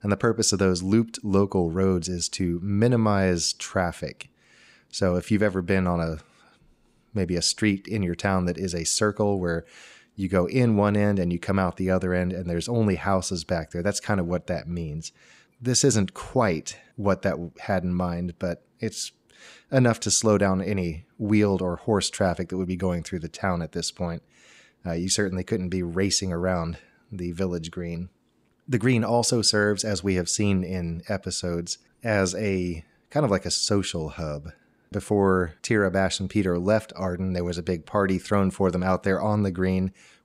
And the purpose of those looped local roads is to minimize traffic. So if you've ever been on a maybe a street in your town that is a circle where you go in one end and you come out the other end, and there's only houses back there, that's kind of what that means. This isn't quite what that had in mind, but it's enough to slow down any wheeled or horse traffic that would be going through the town at this point. Uh, you certainly couldn't be racing around the village green. The green also serves, as we have seen in episodes, as a kind of like a social hub. Before Tira, Bash, and Peter left Arden, there was a big party thrown for them out there on the green